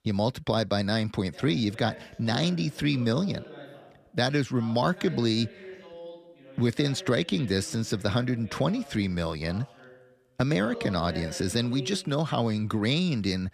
you multiply it by 9.3 you've got 93 million that is remarkably within striking distance of the 123 million american audiences and we just know how ingrained in